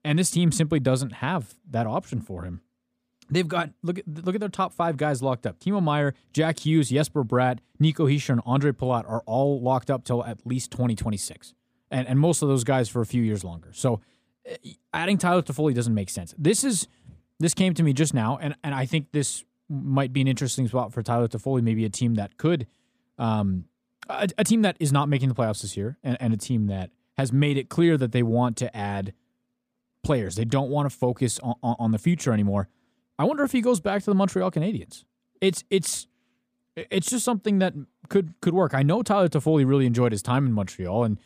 And this team simply doesn't have that option for him. They've got look at look at their top 5 guys locked up. Timo Meyer, Jack Hughes, Jesper Bratt, Nico Hischier, and Andre Pilat are all locked up till at least 2026. And and most of those guys for a few years longer. So adding Tyler Toffoli doesn't make sense. This is this came to me just now and, and I think this might be an interesting spot for Tyler Toffoli, maybe a team that could um, a, a team that is not making the playoffs this year and and a team that has made it clear that they want to add players. They don't want to focus on on, on the future anymore. I wonder if he goes back to the Montreal Canadiens. It's it's it's just something that could could work. I know Tyler Toffoli really enjoyed his time in Montreal, and